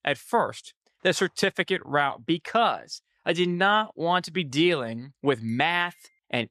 at first the certificate route because I did not want to be dealing with math and